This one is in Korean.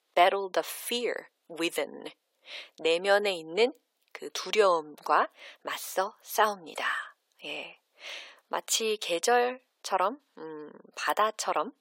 battle the fear within. 내면에 있는 그 두려움과 맞서 싸웁니다. 예. 마치 계절처럼, 음, 바다처럼,